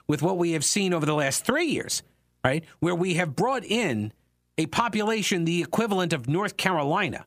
with what we have seen over the last three years right where we have brought in a population the equivalent of north carolina